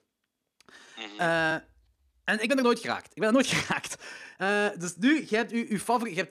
Eh... Uh, en ik ben er nooit geraakt. Ik ben er nooit geraakt. Uh, dus nu, je hebt uw, uw favoriet, je